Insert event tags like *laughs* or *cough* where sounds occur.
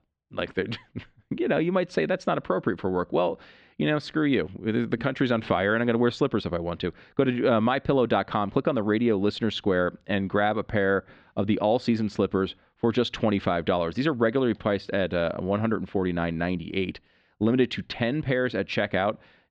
like *laughs* you know you might say that's not appropriate for work well you know screw you the country's on fire and i'm going to wear slippers if i want to go to uh, MyPillow.com, click on the radio listener square and grab a pair of the all-season slippers for just $25. These are regularly priced at uh, 149 dollars Limited to 10 pairs at checkout.